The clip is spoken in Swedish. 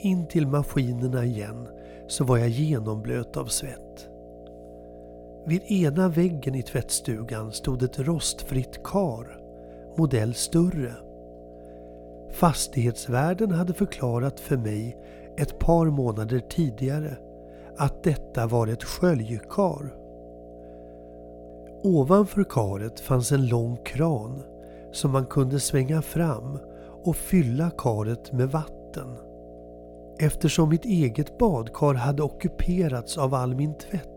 in till maskinerna igen så var jag genomblöt av svett. Vid ena väggen i tvättstugan stod ett rostfritt kar, modell större. Fastighetsvärden hade förklarat för mig ett par månader tidigare att detta var ett sjöljukar. Ovanför karet fanns en lång kran som man kunde svänga fram och fylla karet med vatten. Eftersom mitt eget badkar hade ockuperats av all min tvätt